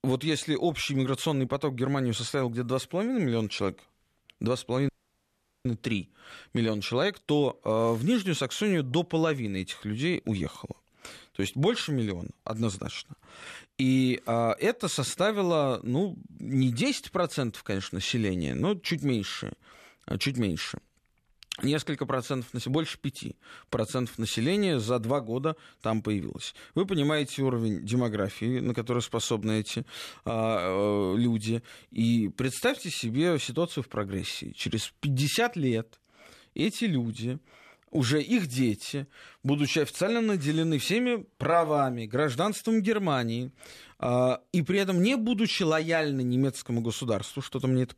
Вот если общий миграционный поток Германию составил где-то 2,5 миллиона человек, 2,5-3 миллиона человек, то в Нижнюю Саксонию до половины этих людей уехало. То есть больше миллиона, однозначно. И а, это составило ну, не 10%, конечно, населения, но чуть меньше, чуть меньше. Несколько процентов населения, больше 5% населения за два года там появилось. Вы понимаете уровень демографии, на который способны эти а, люди. И представьте себе ситуацию в прогрессии. Через 50 лет эти люди. Уже их дети, будучи официально наделены всеми правами, гражданством Германии и при этом не будучи лояльны немецкому государству что-то мне это